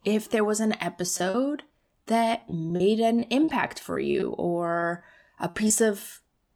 if there was an episode. That made an impact for you, or a piece of